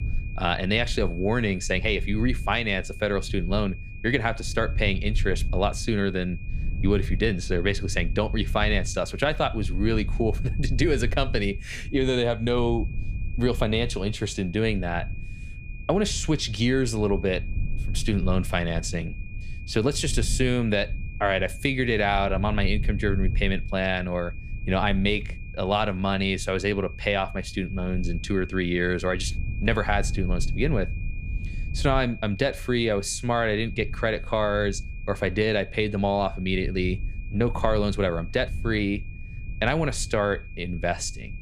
uh, and they actually have warnings saying, hey, if you refinance a federal student loan, you're going to have to start paying interest a lot sooner than you would if you didn't. So they're basically saying, don't refinance us, which I thought was really cool for them to do as a company, even though they have no real financial interest in doing that. I want to switch gears a little bit from student loan financing. So let's just assume that. All right, I figured it out. I'm on my income driven repayment plan or, you know, I make a lot of money, so I was able to pay off my student loans in two or three years or I just never had student loans to begin with. So now I'm I'm debt-free. I was smart. I didn't get credit cards or if I did, I paid them all off immediately. No car loans, whatever. I'm debt-free and I want to start investing.